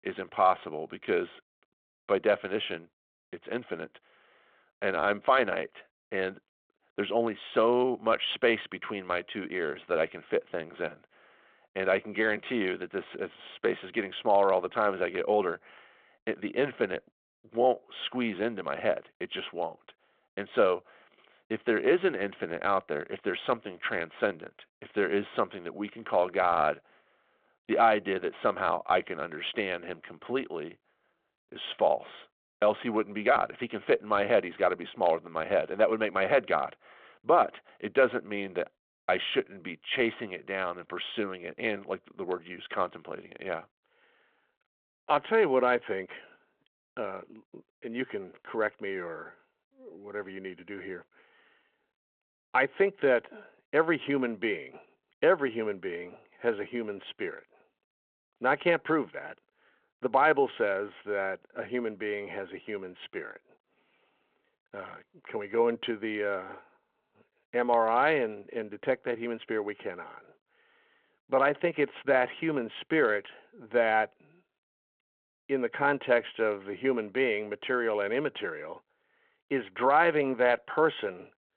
is impossible because by definition it's infinite and i'm finite and there's only so much space between my two ears that I can fit things in. And I can guarantee you that this as space is getting smaller all the time as I get older. It, the infinite won't squeeze into my head. It just won't. And so, if there is an infinite out there, if there's something transcendent, if there is something that we can call God, the idea that somehow I can understand him completely is false. Else he wouldn't be God. If he can fit in my head, he's got to be smaller than my head. And that would make my head God. But it doesn't mean that I shouldn't be chasing it down and pursuing it. And like the word used, contemplating it. Yeah. I'll tell you what I think. Uh, and you can correct me or whatever you need to do here. I think that every human being, every human being has a human spirit. Now, I can't prove that. The Bible says that a human being has a human spirit. Uh, can we go into the uh, MRI and, and detect that human spirit? We cannot. But I think it's that human spirit that, in the context of the human being, material and immaterial, is driving that person